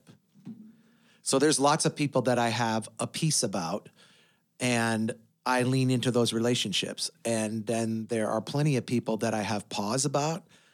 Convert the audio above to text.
So there's lots of people that I have a peace about and I lean into those relationships and then there are plenty of people that I have pause about